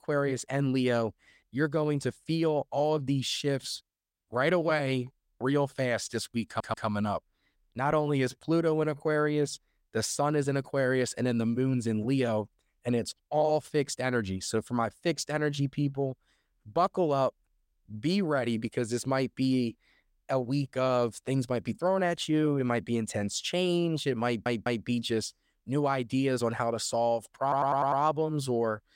and Leo, you're going to feel all of these shifts right away, real fast this week coming up. Not only is Pluto in Aquarius, the sun is in Aquarius, and then the moon's in Leo and it's all fixed energy so for my fixed energy people buckle up be ready because this might be a week of things might be thrown at you it might be intense change it might be just new ideas on how to solve problems or